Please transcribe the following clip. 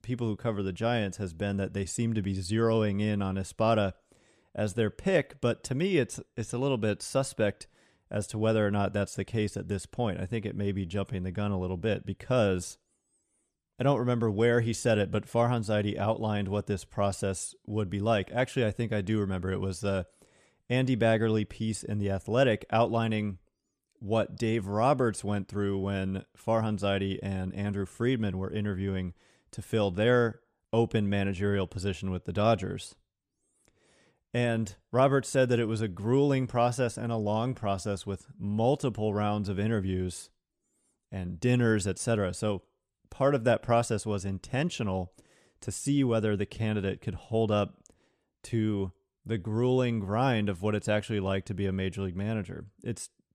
people who cover the Giants, has been that they seem to be zeroing in on Espada as their pick. But to me, it's it's a little bit suspect as to whether or not that's the case at this point. I think it may be jumping the gun a little bit because I don't remember where he said it, but Farhan Zaidi outlined what this process would be like. Actually, I think I do remember it was the uh, Andy Baggerly piece in The Athletic outlining what Dave Roberts went through when Farhan Zaidi and Andrew Friedman were interviewing to fill their open managerial position with the Dodgers. And Roberts said that it was a grueling process and a long process with multiple rounds of interviews and dinners, etc. So part of that process was intentional to see whether the candidate could hold up to the grueling grind of what it's actually like to be a major league manager. It's